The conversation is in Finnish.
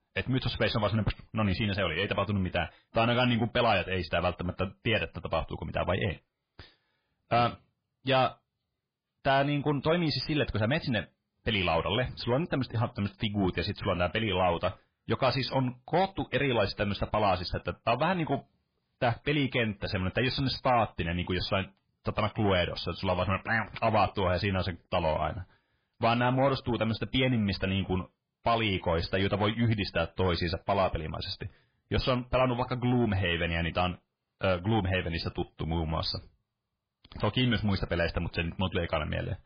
Että Mythos on vaan semmoinen, no niin siinä se oli, ei tapahtunut mitään. Tai ainakaan niinku, pelaajat ei sitä välttämättä tiedä, että tapahtuuko mitään vai ei. Ä, ja tämä niin kuin toimii siis sille, että kun sä menet sinne pelilaudalle, sulla on nyt ihan tämmöistä figuut ja sitten sulla on tämä pelilauta, joka siis on koottu erilaisista tämmöistä palasista. Tämä on vähän niin kuin tämä pelikenttä, semmoinen, että ei ole semmoinen staattinen, niin kuin jossain tatana, kluedossa, että sulla on vaan semmoinen avaa tuohon ja siinä on se talo aina. Vaan nämä muodostuu tämmöistä pienimmistä niin kuin palikoista, joita voi yhdistää toisiinsa palapelimaisesti. Jos on pelannut vaikka Gloomhavenia, niin tämä on äh, Gloomhavenista tuttu muun muassa. Toki myös muista peleistä, mutta se nyt mun tuli ekana mieleen.